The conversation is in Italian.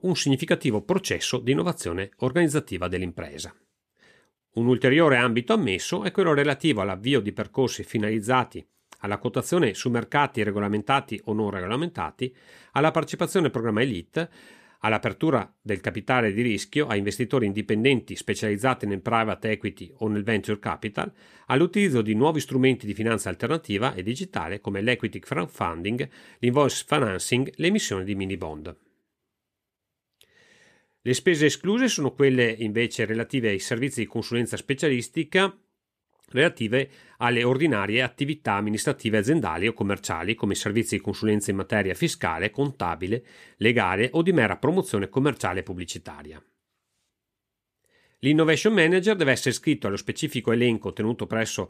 un significativo processo di innovazione organizzativa dell'impresa. Un ulteriore ambito ammesso è quello relativo all'avvio di percorsi finalizzati, alla quotazione su mercati regolamentati o non regolamentati, alla partecipazione al programma Elite, All'apertura del capitale di rischio a investitori indipendenti specializzati nel private equity o nel venture capital, all'utilizzo di nuovi strumenti di finanza alternativa e digitale come l'equity crowdfunding, l'invoice financing, le emissioni di mini bond. Le spese escluse sono quelle invece relative ai servizi di consulenza specialistica relative alle ordinarie attività amministrative aziendali o commerciali come servizi di consulenza in materia fiscale, contabile, legale o di mera promozione commerciale e pubblicitaria. L'innovation manager deve essere iscritto allo specifico elenco tenuto presso